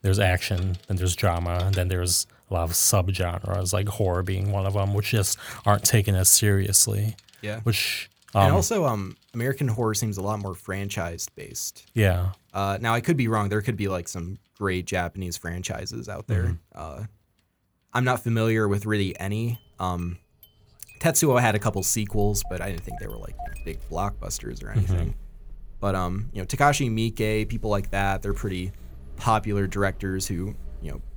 There's action then there's drama and then there's a lot of sub subgenres like horror being one of them, which just aren't taken as seriously. Yeah. Which. Um, and also, um, American horror seems a lot more franchise-based. Yeah. Uh, now I could be wrong. There could be like some great Japanese franchises out there. Mm-hmm. Uh, I'm not familiar with really any. Um, Tetsuo had a couple sequels, but I didn't think they were like you know big blockbusters or anything. Mm-hmm. But um, you know Takashi Miike, people like that, they're pretty. Popular directors who you know